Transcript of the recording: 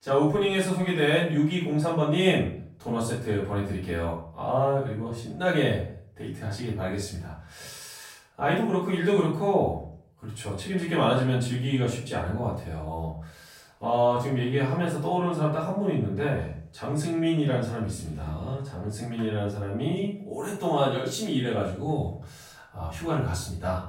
자 오프닝에서 소개된 6203번님 도너 세트 보내드릴게요. 아 그리고 신나게 데이트하시길 바라겠습니다. 아이도 그렇고 일도 그렇고 그렇죠. 책임질 게 많아지면 즐기기가 쉽지 않은 것 같아요. 어, 지금 얘기하면서 떠오르는 사람 딱한분 있는데 장승민이라는 사람이 있습니다. 장승민이라는 사람이 오랫동안 열심히 일해가지고 휴가를 갔습니다.